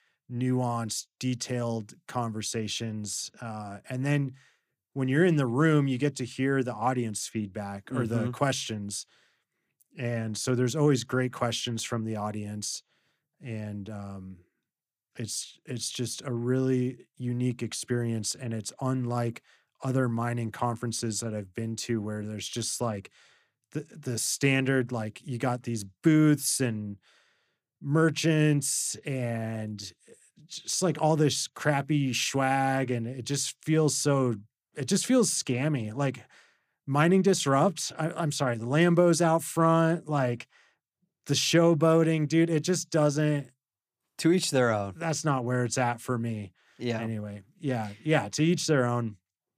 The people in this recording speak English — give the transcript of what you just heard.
nuanced detailed conversations uh, and then when you're in the room you get to hear the audience feedback or mm-hmm. the questions and so there's always great questions from the audience and um, it's it's just a really unique experience and it's unlike other mining conferences that i've been to where there's just like the the standard like you got these booths and merchants and just like all this crappy swag and it just feels so it just feels scammy like mining disrupts I, i'm sorry the lambo's out front like the showboating, dude it just doesn't to each their own that's not where it's at for me yeah anyway yeah yeah to each their own